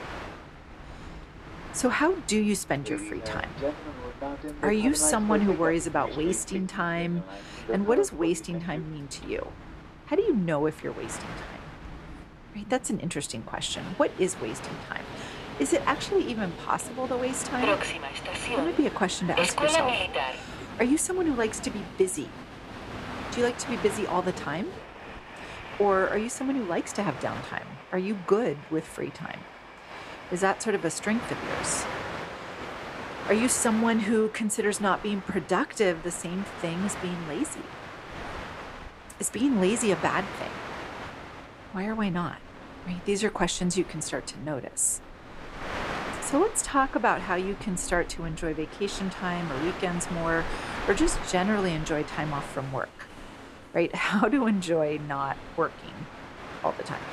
So how do you spend your free time? Are you someone who worries about wasting time and what does wasting time mean to you? How do you know if you're wasting time? Right, that's an interesting question. What is wasting time? Is it actually even possible to waste time? That might be a question to ask yourself. Are you someone who likes to be busy? Do you like to be busy all the time? Or are you someone who likes to have downtime? Are you good with free time? Is that sort of a strength of yours? Are you someone who considers not being productive the same thing as being lazy? Is being lazy a bad thing? Why are why not? Right? These are questions you can start to notice. So let's talk about how you can start to enjoy vacation time or weekends more, or just generally enjoy time off from work. Right? How to enjoy not working all the time.